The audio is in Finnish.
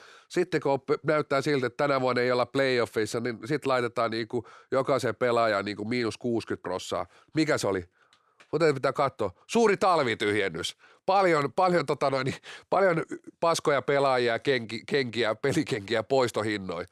sitten kun on, näyttää siltä, että tänä vuonna ei olla playoffissa, niin sitten laitetaan joka niin se jokaisen pelaajan miinus 60 prossaa. Mikä se oli? Mutta pitää katsoa. Suuri talvityhjennys. Paljon, paljon, tota noin, paljon paskoja pelaajia, kenki, kenkiä, pelikenkiä poistohinnoin.